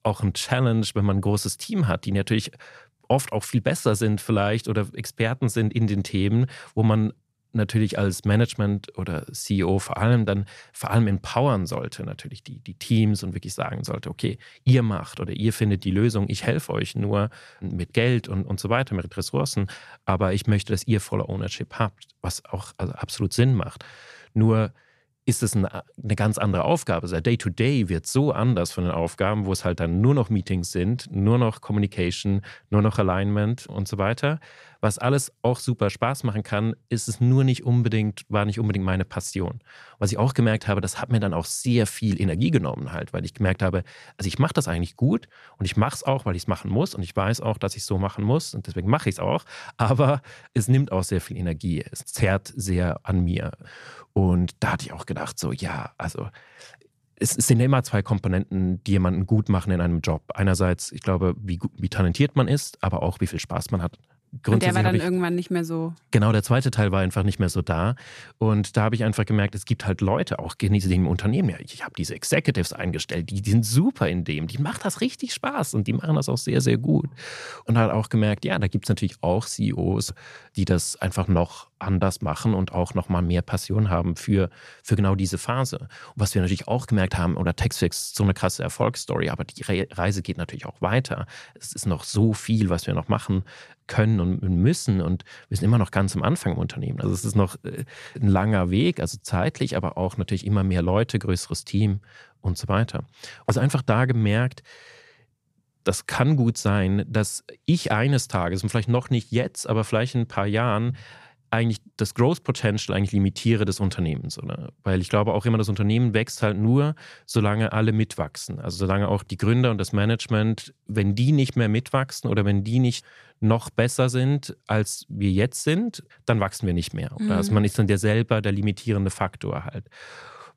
auch ein Challenge, wenn man ein großes Team hat, die natürlich oft auch viel besser sind vielleicht oder Experten sind in den Themen, wo man natürlich als Management oder CEO vor allem dann vor allem empowern sollte natürlich die, die Teams und wirklich sagen sollte okay ihr macht oder ihr findet die Lösung ich helfe euch nur mit Geld und, und so weiter mit Ressourcen aber ich möchte dass ihr voller Ownership habt was auch also absolut Sinn macht nur ist es eine, eine ganz andere Aufgabe also der Day to Day wird so anders von den Aufgaben wo es halt dann nur noch Meetings sind nur noch Communication nur noch Alignment und so weiter was alles auch super Spaß machen kann, ist es nur nicht unbedingt, war nicht unbedingt meine Passion. Was ich auch gemerkt habe, das hat mir dann auch sehr viel Energie genommen, halt, weil ich gemerkt habe, also ich mache das eigentlich gut und ich mache es auch, weil ich es machen muss und ich weiß auch, dass ich es so machen muss und deswegen mache ich es auch, aber es nimmt auch sehr viel Energie, es zerrt sehr an mir. Und da hatte ich auch gedacht, so, ja, also es sind ja immer zwei Komponenten, die jemanden gut machen in einem Job. Einerseits, ich glaube, wie, gut, wie talentiert man ist, aber auch wie viel Spaß man hat. Und der war dann irgendwann nicht mehr so. Genau, der zweite Teil war einfach nicht mehr so da. Und da habe ich einfach gemerkt, es gibt halt Leute, auch genießt in dem Unternehmen, ja, ich habe diese Executives eingestellt, die, die sind super in dem, die machen das richtig Spaß und die machen das auch sehr, sehr gut. Und da halt auch gemerkt, ja, da gibt es natürlich auch CEOs. Die das einfach noch anders machen und auch noch mal mehr Passion haben für, für genau diese Phase. Und was wir natürlich auch gemerkt haben, oder Textfix ist so eine krasse Erfolgsstory, aber die Re- Reise geht natürlich auch weiter. Es ist noch so viel, was wir noch machen können und müssen und wir sind immer noch ganz am Anfang im Unternehmen. Also es ist noch ein langer Weg, also zeitlich, aber auch natürlich immer mehr Leute, größeres Team und so weiter. Also einfach da gemerkt, das kann gut sein, dass ich eines Tages, und vielleicht noch nicht jetzt, aber vielleicht in ein paar Jahren, eigentlich das Growth Potential eigentlich limitiere des Unternehmens. Oder? Weil ich glaube auch immer, das Unternehmen wächst halt nur, solange alle mitwachsen. Also solange auch die Gründer und das Management, wenn die nicht mehr mitwachsen oder wenn die nicht noch besser sind als wir jetzt sind, dann wachsen wir nicht mehr. Mhm. Also man ist dann der selber der limitierende Faktor halt